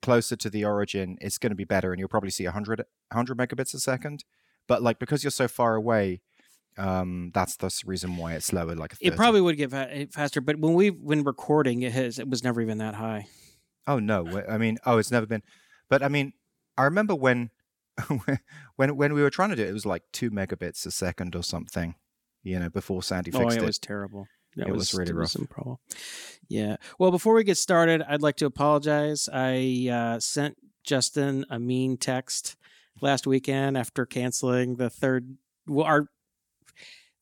closer to the origin it's going to be better and you'll probably see 100, 100 megabits a second but like because you're so far away um, that's the reason why it's slower like 30. it probably would get fa- faster but when we when recording it, has, it was never even that high Oh no I mean oh it's never been but I mean I remember when when when we were trying to do it it was like 2 megabits a second or something you know before Sandy fixed oh, it it was terrible it, it was really rough. Some Yeah. Well, before we get started, I'd like to apologize. I uh sent Justin a mean text last weekend after canceling the third. Well, our